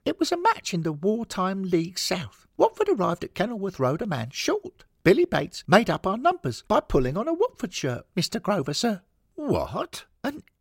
It was a match in the wartime league South. Watford arrived at Kenilworth Road a man short. Billy Bates made up our numbers by pulling on a Watford shirt, Mr. Grover, sir. What? An